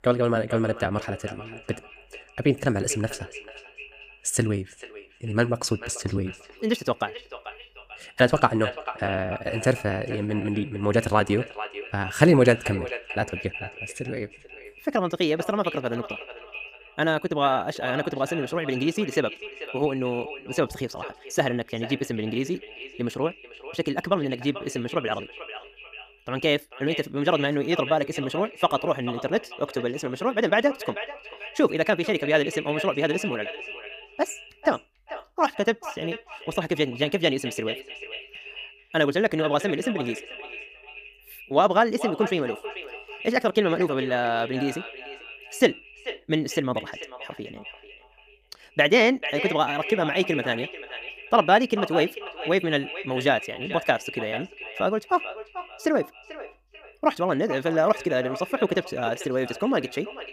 قبل ما قبل ما نبدا مرحله البدء ابي نتكلم عن الاسم نفسه ستيل ويف يعني ما المقصود بستيل ويف انت ايش تتوقع انا اتوقع انه آه من من من موجات الراديو فخلي الموجات تكمل لا توقفها ستيل ويف فكره منطقيه بس ترى ما فكرت بهذه النقطه انا كنت ابغى أش... انا كنت ابغى اسمي مشروعي بالانجليزي لسبب وهو انه سبب سخيف صراحه سهل انك يعني تجيب اسم بالانجليزي لمشروع بشكل اكبر من انك تجيب اسم مشروع بالعربي طبعا كيف لانه انت بمجرد ما انه يضرب بالك اسم مشروع فقط روح للإنترنت الانترنت اكتب الاسم المشروع بعدين بعدها تتكم شوف اذا كان في شركه بهذا الاسم او مشروع بهذا الاسم ولا لا بس تمام رحت كتبت يعني وصراحه كيف جاني كيف جاني اسم السلويف انا قلت لك انه ابغى اسمي الاسم بالانجليزي وابغى الاسم يكون شوي مالوف ايش اكثر كلمه مالوفه بال بالانجليزي سل من السل ما ضر احد حرفيا يعني بعدين كنت ابغى اركبها مع اي كلمه ثانيه طلب بالي كلمه ويف ويف من الموجات يعني بودكاست وكذا يعني فقلت اه سل ويف رحت والله الند رحت كذا للمصفح وكتبت ستيل ويف دوت كوم ما لقيت شيء